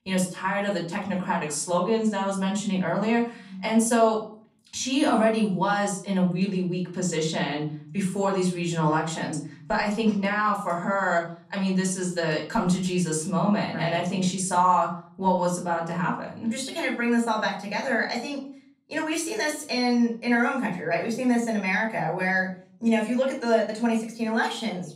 you know, is tired of the technocratic slogans that I was mentioning earlier. Mm-hmm. And so— she already was in a really weak position before these regional elections but i think now for her i mean this is the come to jesus moment right. and i think she saw what was about to happen just to kind of bring this all back together i think you know we've seen this in in our own country right we've seen this in america where you know if you look at the the 2016 elections